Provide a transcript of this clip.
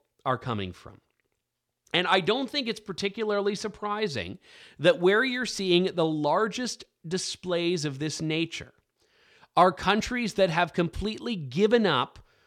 are coming from. And I don't think it's particularly surprising that where you're seeing the largest displays of this nature are countries that have completely given up